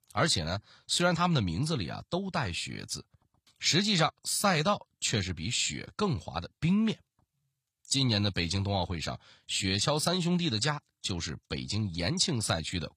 而且呢，虽然他们的名字里啊都带“雪”字，实际上赛道。却是比雪更滑的冰面。今年的北京冬奥会上，雪橇三兄弟的家就是北京延庆赛区的